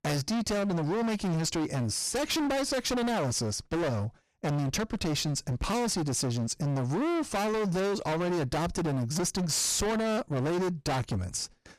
as detailed in the rulemaking history and section-by-section section analysis below, and the interpretations and policy decisions in the rule follow those already adopted in existing sorna-related documents.